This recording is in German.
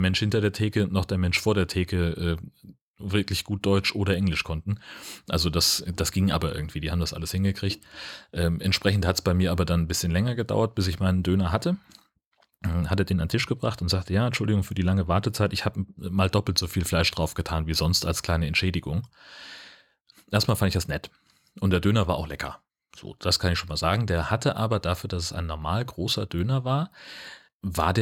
Mensch hinter der Theke noch der Mensch vor der Theke wirklich gut Deutsch oder Englisch konnten. Also das, das ging aber irgendwie, die haben das alles hingekriegt. Ähm, entsprechend hat es bei mir aber dann ein bisschen länger gedauert, bis ich meinen Döner hatte, ähm, hatte den an den Tisch gebracht und sagte, ja, entschuldigung für die lange Wartezeit, ich habe mal doppelt so viel Fleisch drauf getan wie sonst als kleine Entschädigung. Erstmal fand ich das nett und der Döner war auch lecker. So, das kann ich schon mal sagen. Der hatte aber dafür, dass es ein normal großer Döner war, war